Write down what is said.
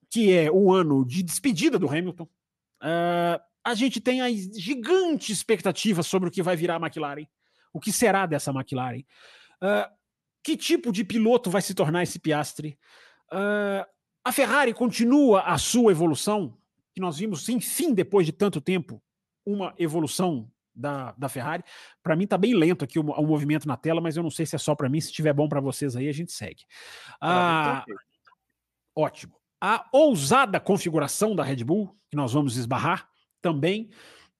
que é o ano de despedida do Hamilton. Uh, a gente tem a gigante expectativa sobre o que vai virar a McLaren. O que será dessa McLaren? Uh, que tipo de piloto vai se tornar esse Piastre? Uh, a Ferrari continua a sua evolução? Que nós vimos, enfim, depois de tanto tempo, uma evolução da, da Ferrari. Para mim, tá bem lento aqui o, o movimento na tela, mas eu não sei se é só para mim. Se estiver bom para vocês aí, a gente segue. Uh, ótimo. A ousada configuração da Red Bull, que nós vamos esbarrar. Também